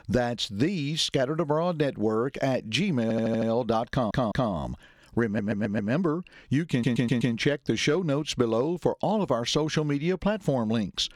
That's network at gmail.com. Remember, you can check the show notes below for all of our social media platform links.